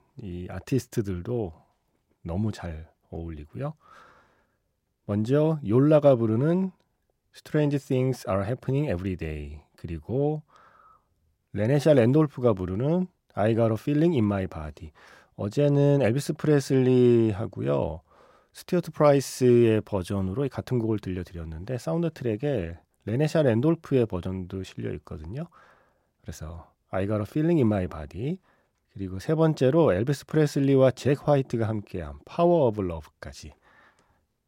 이 아티스트들도 너무 잘 어울리고요. 먼저 요 a 가 부르는 'Strange Things Are Happening Every Day' 그리고 레네샤 랜돌프가 부르는 'I Got a Feeling in My Body'. 어제는 엘비스 프레슬리하고요, 스티어트 프라이스의 버전으로 같은 곡을 들려드렸는데 사운드 트랙에 레네샤 랜돌프의 버전도 실려 있거든요. 그래서 'I Got a Feeling in My Body' 그리고 세 번째로 엘비스 프레슬리와 잭 화이트가 함께한 'Power of Love'까지.